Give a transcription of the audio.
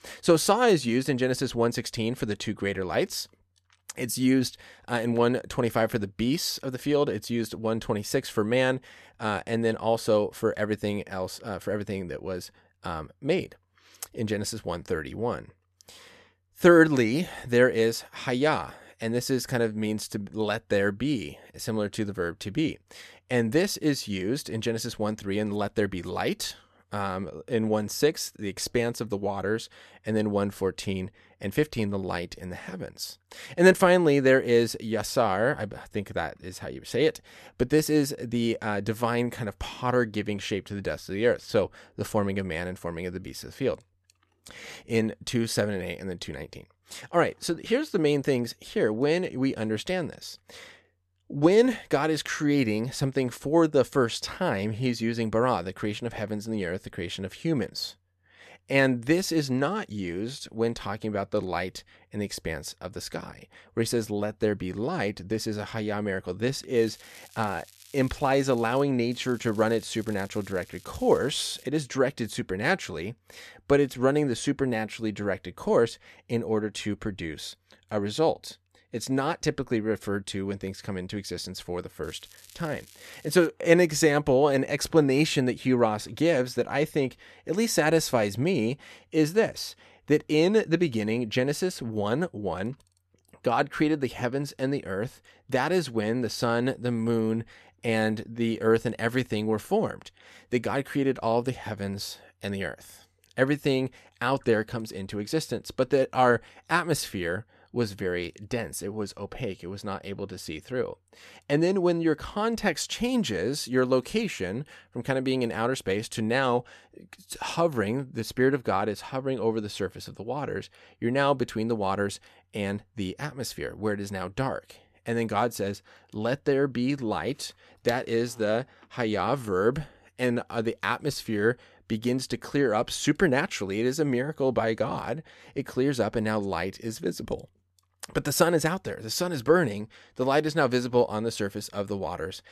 So saw is used in Genesis 1.16 for the two greater lights. It's used uh, in 1.25 for the beasts of the field. It's used 1.26 for man. Uh, and then also for everything else, uh, for everything that was um, made in Genesis 1.31. Thirdly, there is hayah. And this is kind of means to let there be, similar to the verb to be. And this is used in Genesis one three, and let there be light. Um, in one six, the expanse of the waters, and then 1, 14 and fifteen, the light in the heavens. And then finally, there is yasar, I think that is how you say it. But this is the uh, divine kind of potter giving shape to the dust of the earth. So the forming of man and forming of the beasts of the field. In two seven and eight, and then two nineteen. All right, so here's the main things here when we understand this. When God is creating something for the first time, he's using bara, the creation of heavens and the earth, the creation of humans. And this is not used when talking about the light and the expanse of the sky, where he says, Let there be light. This is a Hayah miracle. This is uh implies allowing nature to run its supernatural directed course. It is directed supernaturally, but it's running the supernaturally directed course in order to produce a result. It's not typically referred to when things come into existence for the first time. And so an example, an explanation that Hugh Ross gives that I think at least satisfies me is this, that in the beginning, Genesis 1 1, God created the heavens and the earth. That is when the sun, the moon, and the earth and everything were formed. That God created all the heavens and the earth. Everything out there comes into existence, but that our atmosphere was very dense. It was opaque. It was not able to see through. And then when your context changes, your location from kind of being in outer space to now hovering, the Spirit of God is hovering over the surface of the waters. You're now between the waters and the atmosphere, where it is now dark and then god says let there be light that is the haya verb and uh, the atmosphere begins to clear up supernaturally it is a miracle by god it clears up and now light is visible but the sun is out there the sun is burning the light is now visible on the surface of the waters